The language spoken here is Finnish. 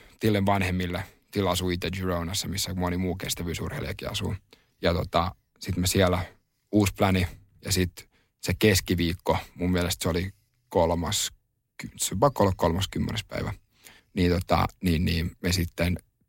Tillen vanhemmille tila asui missä moni muu kestävyysurheilijakin asuu. Ja tota, sitten me siellä uusi plani, ja sitten se keskiviikko, mun mielestä se oli kolmas, se päivä. Niin, tota, niin, niin, me sitten